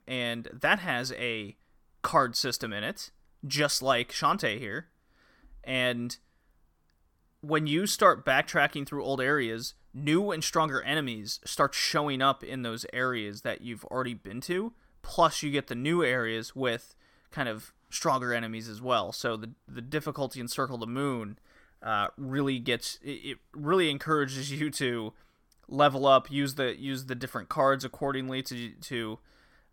and that has a card system in it just like shantae here and when you start backtracking through old areas, new and stronger enemies start showing up in those areas that you've already been to. Plus, you get the new areas with kind of stronger enemies as well. So the the difficulty in Circle the Moon uh, really gets it really encourages you to level up, use the use the different cards accordingly to to uh,